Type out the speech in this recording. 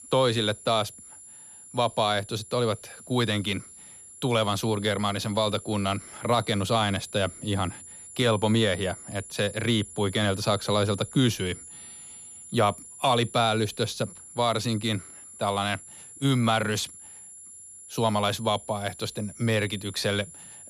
Toisille taas vapaaehtoiset olivat kuitenkin tulevan suurgermaanisen valtakunnan rakennusaineista ja ihan kelpo miehiä, että se riippui keneltä saksalaiselta kysyi. Ja alipäällystössä varsinkin tällainen ymmärrys suomalaisvapaaehtoisten merkitykselle